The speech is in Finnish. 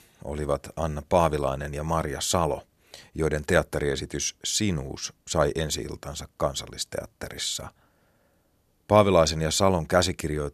olivat Anna Paavilainen ja Marja Salo, joiden teatteriesitys Sinuus sai ensi-iltansa kansallisteatterissa Paavilaisen ja Salon